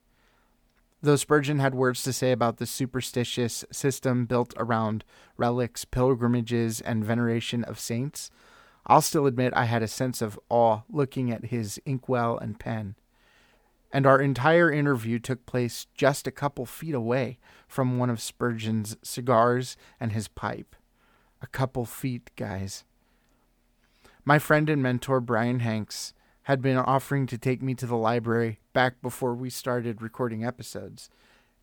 Though Spurgeon had words to say about the superstitious system built around relics, pilgrimages, and veneration of saints, I'll still admit I had a sense of awe looking at his inkwell and pen. And our entire interview took place just a couple feet away from one of Spurgeon's cigars and his pipe. A couple feet, guys. My friend and mentor, Brian Hanks, had been offering to take me to the library back before we started recording episodes